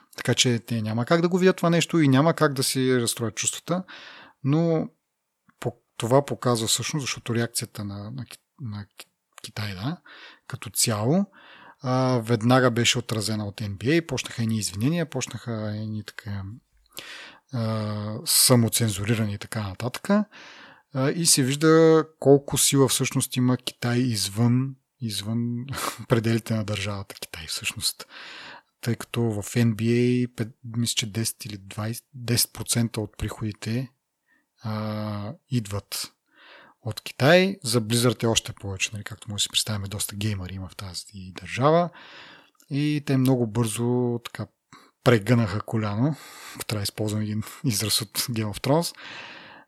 Така че те няма как да го видят това нещо и няма как да си разстроят чувствата. Но това показва всъщност, защото реакцията на, на, на Китай да, като цяло веднага беше отразена от NBA. Почнаха едни извинения, почнаха едни така самоцензурирани и така нататък. И се вижда колко сила всъщност има Китай извън, извън пределите на държавата Китай всъщност тъй като в NBA мисля, че 10 или 20, 10% от приходите идват от Китай. За Blizzard е още повече, нали, както може да си представим, доста геймъри има в тази държава и те много бързо така прегънаха коляно, трябва да е използвам един израз от Game of Thrones.